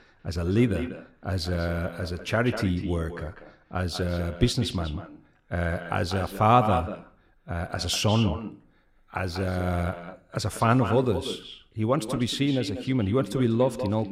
as a leader, as a, as a charity worker, as a businessman, uh, as a father, uh, as a son, as a, as a fan of others. He wants to be seen as a human. He wants to be loved in all